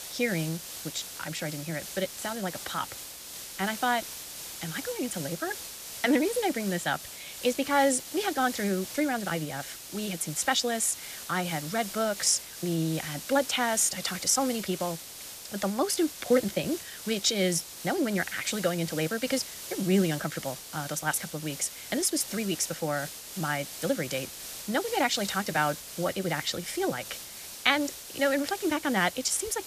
hearing, which I'm sure I didn't hear it, but it sounded like a pop. And I thought, am I going into labor? And the reason I bring this up is because we had gone through three rounds of IVF. We had seen specialists. I had read books. We had blood tests. I talked to so many people. But the most important thing, which is, Knowing when you're actually going into labor because you're really uncomfortable uh, those last couple of weeks. And this was three weeks before my delivery date. No one had actually talked about what it would actually feel like. And, you know, in reflecting back on that, it just seems